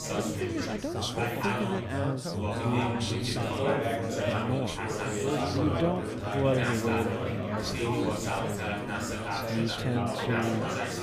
but the thing is, I don't think of it as being the norm that you don't go out of your way to hang out with your friends or family. You tend to